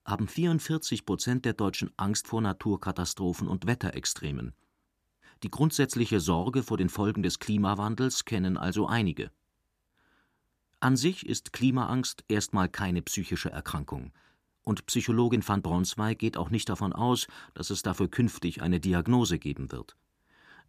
haben 44 Prozent der deutschen Angst vor Naturkatastrophen und Wetterextremen. Die grundsätzliche Sorge vor den Folgen des Klimawandels kennen also einige. An sich ist Klimaangst erstmal keine psychische Erkrankung. und Psychologin van Bronswey geht auch nicht davon aus, dass es dafür künftig eine Diagnose geben wird.